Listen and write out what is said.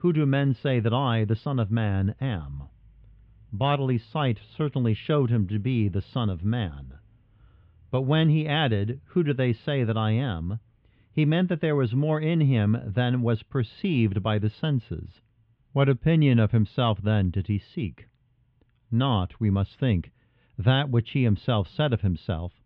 do men say that I, the Son of Man, am? Bodily sight certainly showed him to be the Son of Man. But when he added, Who do they say that I am? He meant that there was more in him than was perceived by the senses. What opinion of himself then did he seek? Not, we must think, that which he himself said of himself,